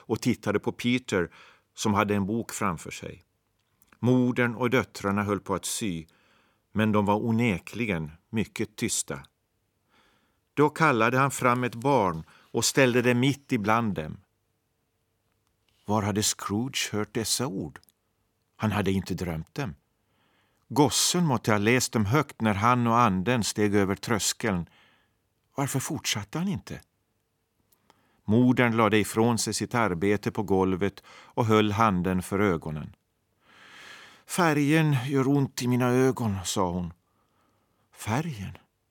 och tittade på Peter, som hade en bok framför sig. Modern och döttrarna höll på att sy, men de var onekligen mycket tysta. Då kallade han fram ett barn och ställde det mitt ibland dem. Var hade Scrooge hört dessa ord? Han hade inte drömt dem. Gossen måste ha läst dem högt när han och anden steg över tröskeln varför fortsatte han inte? Modern lade ifrån sig sitt arbete på golvet och höll handen för ögonen. Färgen gör ont i mina ögon, sa hon. Färgen?